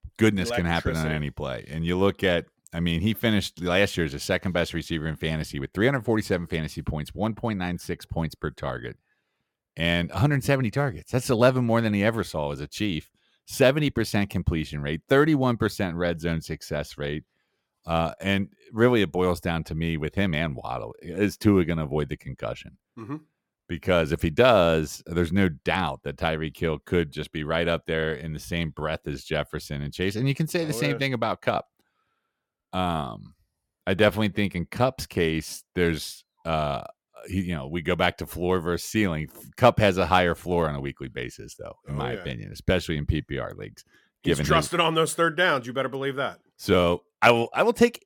Goodness can happen on any play. And you look at, I mean, he finished last year as the second best receiver in fantasy with 347 fantasy points, 1.96 points per target, and 170 targets. That's 11 more than he ever saw as a Chief. 70% completion rate, 31% red zone success rate. Uh, and really, it boils down to me with him and Waddle is Tua going to avoid the concussion? Mm hmm. Because if he does, there's no doubt that Tyree Kill could just be right up there in the same breath as Jefferson and Chase, and you can say the oh, same yeah. thing about Cup. Um, I definitely think in Cup's case, there's uh, he, you know we go back to floor versus ceiling. Cup has a higher floor on a weekly basis, though, in oh, my yeah. opinion, especially in PPR leagues. Given He's trusted the- on those third downs. You better believe that. So I will, I will take